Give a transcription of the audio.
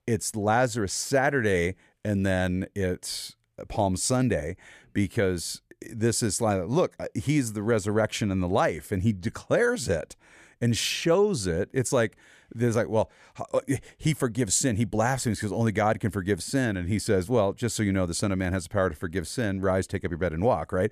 it's lazarus saturday and then it's Palm Sunday, because this is like, look, he's the resurrection and the life, and he declares it and shows it it's like there's like well he forgives sin he blasphemes because only god can forgive sin and he says well just so you know the son of man has the power to forgive sin rise take up your bed and walk right